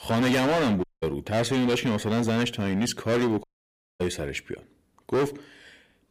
خانه بود یارو ترس اینو داشت که مثلا زنش تا این نیست کاری بکنه بلایی سرش بیاد گفت